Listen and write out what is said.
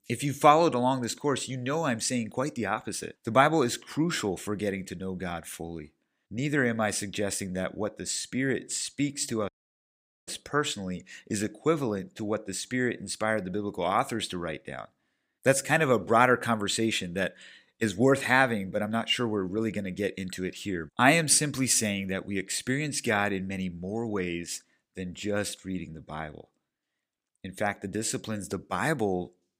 If you followed along this course, you know I'm saying quite the opposite. The Bible is crucial for getting to know God fully. Neither am I suggesting that what the Spirit speaks to us personally is equivalent to what the Spirit inspired the biblical authors to write down. That's kind of a broader conversation that is worth having, but I'm not sure we're really going to get into it here. I am simply saying that we experience God in many more ways than just reading the Bible. In fact, the disciplines the Bible